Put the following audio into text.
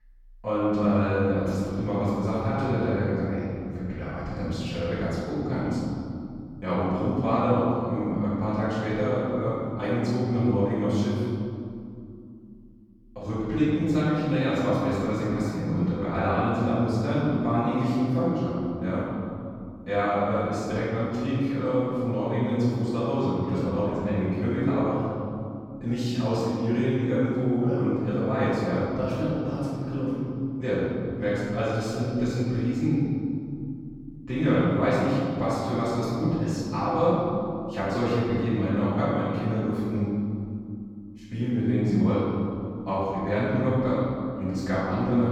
Und als äh, das dritte Mal was gesagt hatte, da hat er gesagt: hey, wenn du da weiter, dann bist du schneller weg, als du gucken kannst. Ja, und prompt war dann auch um, ein paar Tage später äh, eingezogen nach Norwegen aufs Schiff. Rückblickend sage ich: Naja, es war das Beste, was ihm passieren konnte, weil alle anderen sind nach Russland und waren ewig in Gefangenschaft. Ja. Er äh, ist direkt beim Krieg äh, von Norwegen dann zu Fuß nach Hause. Gut, das waren auch jetzt einige Kilometer, aber nicht aus Sibirien irgendwo ja. und irre weit. Ja. Da ist meine Opa zurückgelaufen. Ja, merkst, also das sind das sind riesen Dinge. Du weißt nicht, was für was was gut ist, aber ich habe solche Begebenheiten auch gehabt. Meine Kinder durften spielen, mit wem sie wollten. Auch während dem Lockdown. Und es gab andere